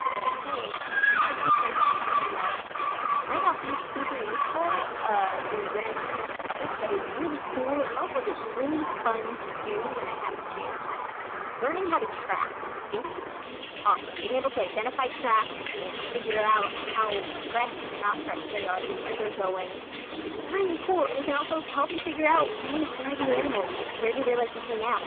like, hey, I want to teach myself something that might not be super useful uh, in the grand scheme of my life, but is really cool and also just really fun to do when I have the chance. Learning how to track is awesome. Being able to identify tracks and figure out how fresh or not fresh they are and where they're going is really cool. And it can also help you figure out hey, where are the animals? Where do they like to hang out?